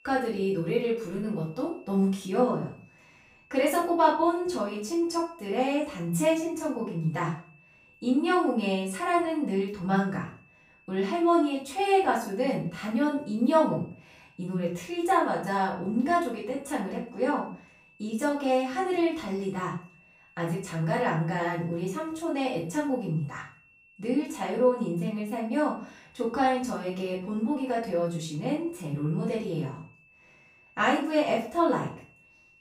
노래를 부르는 것도 너무 귀여워요. 그래서 꼽아본 저희 친척들의 단체 신청곡입니다. 임영웅의 사랑은 늘 도망가. 우리 할머니의 최애 가수는 단연 임영웅. 이 노래 틀자마자 온 가족이 떼창을 했고요. 이적의 하늘을 달리다. 아직 장가를 안간 우리 삼촌의 애창곡입니다. 늘 자유로운 인생을 살며 조카인 저에게 본보기가 되어주시는 제 롤모델이에요. 아이브의 After Like.